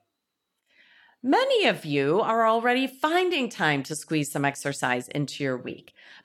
Many of you are already finding time to squeeze some exercise into your week.